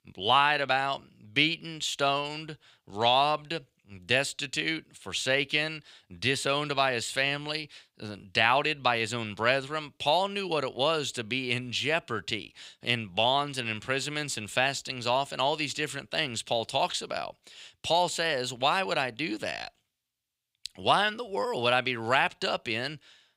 lied about, beaten, stoned, robbed. Destitute, forsaken, disowned by his family, doubted by his own brethren. Paul knew what it was to be in jeopardy, in bonds and imprisonments and fastings off, and all these different things Paul talks about. Paul says, Why would I do that? Why in the world would I be wrapped up in